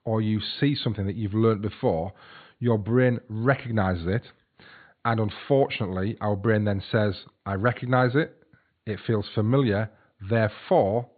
or you see something that you've learned before, your brain recognises it, and unfortunately, our brain then says, "I recognise it. It feels familiar. Therefore,